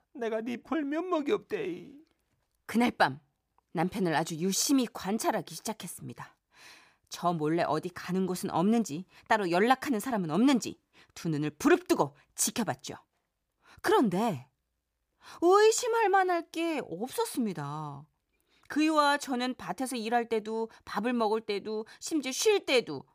내가 네 벌면목이 없대. 그날 밤, 남편을 아주 유심히 관찰하기 시작했습니다. 저 몰래 어디 가는 곳은 없는지, 따로 연락하는 사람은 없는지 두 눈을 부릅뜨고 지켜봤죠. 그런데, 의심할 만할 게 없었습니다 그이와 저는 밭에서 일할 때도 밥을 먹을 때도 심지어 쉴 때도